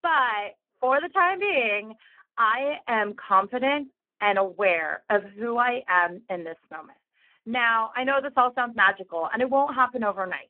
but for the time being, I am confident and aware of who i am in this moment. Now, i know this all sounds magical and it won't happen